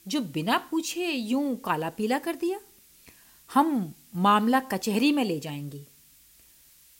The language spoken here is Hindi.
जो बिना पूछे यूं काला पीला कर दिया हम मामला कचहरी में ले जाएंगे